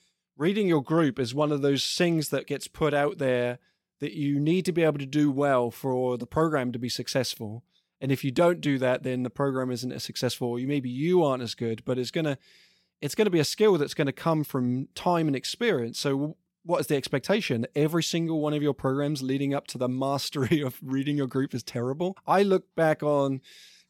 reading your group is one of those things that gets put out there that you need to be able to do well for the program to be successful and if you don't do that then the program isn't as successful you maybe you aren't as good but it's going to it's gonna be a skill that's going to come from time and experience so what is the expectation every single one of your programs leading up to the mastery of reading your group is terrible i look back on